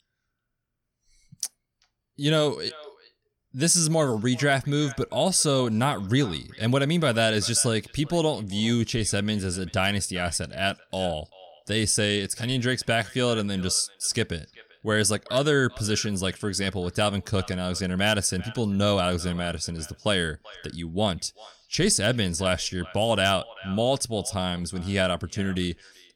You know. It- this is more of a redraft move, but also not really. And what I mean by that is just like people don't view Chase Edmonds as a dynasty asset at all. They say it's Kenyon Drake's backfield and then just skip it. Whereas, like other positions, like for example, with Dalvin Cook and Alexander Madison, people know Alexander Madison is the player that you want. Chase Edmonds last year balled out multiple times when he had opportunity.